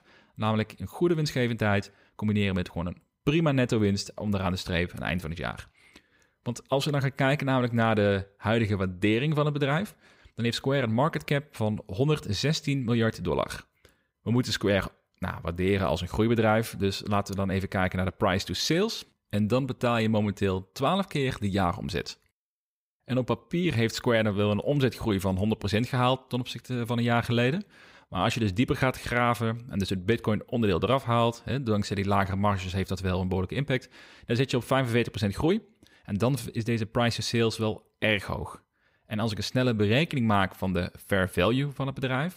Namelijk een goede winstgevendheid combineren met gewoon een prima netto-winst. Om de streep aan het eind van het jaar. Want als we dan gaan kijken namelijk naar de huidige waardering van het bedrijf. Dan heeft Square een market cap van 116 miljard dollar. We moeten Square nou, waarderen als een groeibedrijf. Dus laten we dan even kijken naar de price to sales. En dan betaal je momenteel 12 keer de jaaromzet. En op papier heeft Square nog wel een omzetgroei van 100% gehaald, ten opzichte van een jaar geleden. Maar als je dus dieper gaat graven en dus het bitcoin onderdeel eraf haalt, dankzij die lagere marges heeft dat wel een behoorlijke impact, dan zit je op 45% groei. En dan is deze price of sales wel erg hoog. En als ik een snelle berekening maak van de fair value van het bedrijf,